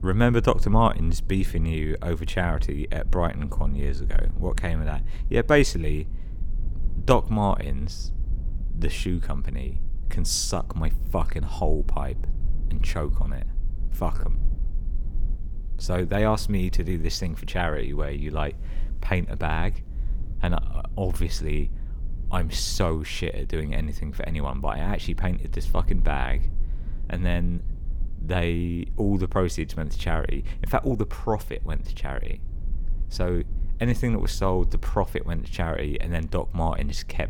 Remember Doctor Martin's beefing you over charity at Brighton Con years ago? What came of that? Yeah basically, Doc Martins, the shoe company, can suck my fucking hole pipe and choke on it. Fuck 'em. So they asked me to do this thing for charity where you like paint a bag. And obviously, I'm so shit at doing anything for anyone, but I actually painted this fucking bag. And then they, all the proceeds went to charity. In fact, all the profit went to charity. So anything that was sold, the profit went to charity. And then Doc Martin just